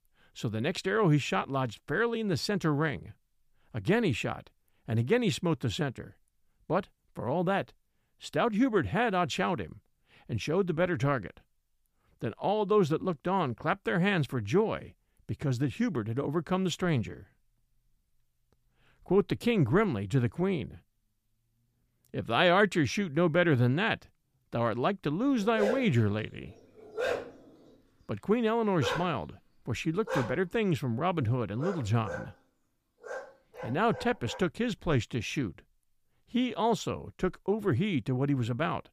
so the next arrow he shot lodged fairly in the centre ring. Again he shot, and again he smote the center, but for all that, stout Hubert had outshout him, and showed the better target then all those that looked on clapped their hands for joy because that hubert had overcome the stranger. quoth the king grimly to the queen if thy archer shoot no better than that thou art like to lose thy wager lady but queen eleanor smiled for she looked for better things from robin hood and little john and now tepis took his place to shoot he also took over heed to what he was about